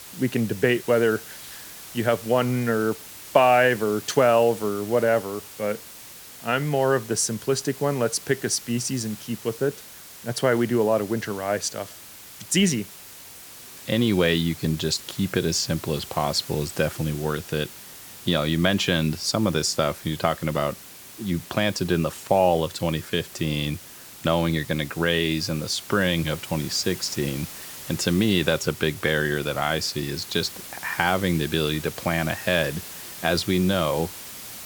we can debate whether you have 1 or 5 or 12 or whatever, but I'm more of the simplistic one. Let's pick a species and keep with it that's why we do a lot of winter rye stuff it's easy any way you can just keep it as simple as possible is definitely worth it you know you mentioned some of this stuff you're talking about you planted in the fall of 2015 knowing you're going to graze in the spring of 2016 and to me that's a big barrier that i see is just having the ability to plan ahead as we know